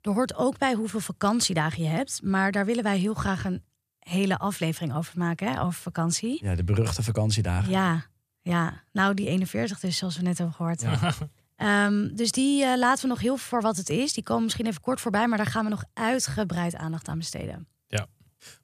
Er hoort ook bij hoeveel vakantiedagen je hebt, maar daar willen wij heel graag een hele aflevering over maken: hè, over vakantie. Ja, de beruchte vakantiedagen. Ja. Ja, nou die 41, dus zoals we net hebben gehoord. Ja. Um, dus die uh, laten we nog heel veel voor wat het is. Die komen misschien even kort voorbij, maar daar gaan we nog uitgebreid aandacht aan besteden. Ja.